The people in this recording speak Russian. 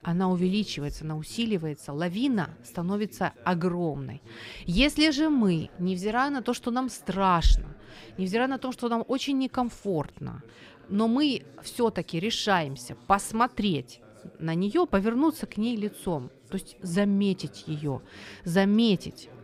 она увеличивается, она усиливается, лавина становится огромной. Если же мы, невзирая на то, что нам страшно, невзирая на то, что нам очень некомфортно, но мы все-таки решаемся посмотреть на нее, повернуться к ней лицом, то есть заметить ее, заметить,